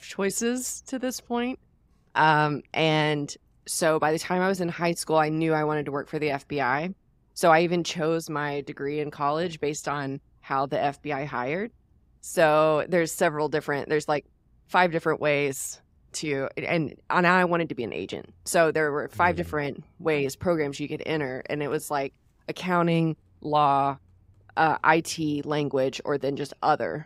choices to this point. Um, and so by the time I was in high school, I knew I wanted to work for the FBI. So I even chose my degree in college based on how the FBI hired. So there's several different, there's like five different ways to, and, and I wanted to be an agent. So there were five different ways, programs you could enter. And it was like accounting, law, uh, it language, or then just other.